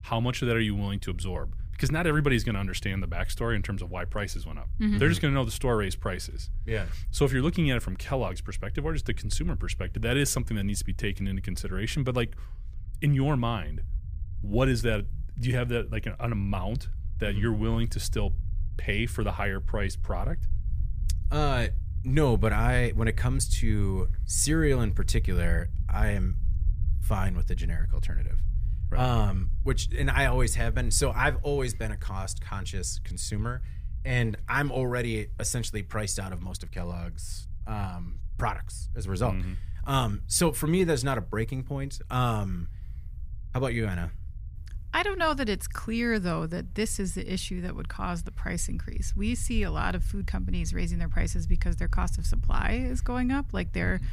how much of that are you willing to absorb? Because not everybody's going to understand the backstory in terms of why prices went up. Mm-hmm. They're just going to know the store raised prices. Yeah. So, if you're looking at it from Kellogg's perspective or just the consumer perspective, that is something that needs to be taken into consideration. But, like, in your mind, what is that? Do you have that like an, an amount that you're willing to still pay for the higher priced product? Uh, no, but I, when it comes to cereal in particular, I am fine with the generic alternative, right. um, which, and I always have been. So I've always been a cost conscious consumer, and I'm already essentially priced out of most of Kellogg's um, products as a result. Mm-hmm. Um, so for me, that's not a breaking point. Um, how about you anna i don't know that it's clear though that this is the issue that would cause the price increase we see a lot of food companies raising their prices because their cost of supply is going up like their